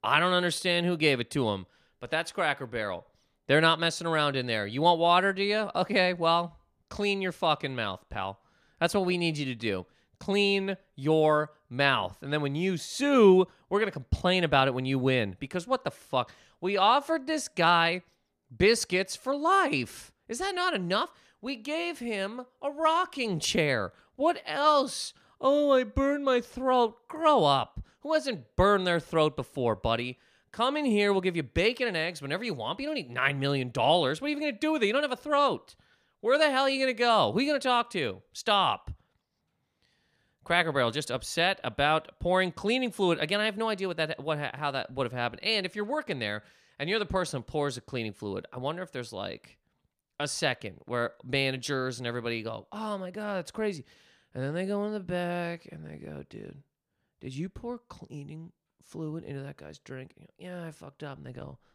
I don't understand who gave it to him, but that's Cracker Barrel, they're not messing around in there, you want water, do you, okay, well, clean your fucking mouth, pal, that's what we need you to do, clean your Mouth. And then when you sue, we're going to complain about it when you win. Because what the fuck? We offered this guy biscuits for life. Is that not enough? We gave him a rocking chair. What else? Oh, I burned my throat. Grow up. Who hasn't burned their throat before, buddy? Come in here. We'll give you bacon and eggs whenever you want, but you don't need $9 million. What are you going to do with it? You don't have a throat. Where the hell are you going to go? Who are you going to talk to? Stop. Cracker Barrel just upset about pouring cleaning fluid. Again, I have no idea what that what how that would have happened. And if you're working there and you're the person who pours the cleaning fluid, I wonder if there's like a second where managers and everybody go, "Oh my god, that's crazy." And then they go in the back and they go, "Dude, did you pour cleaning fluid into that guy's drink?" Go, "Yeah, I fucked up." And they go,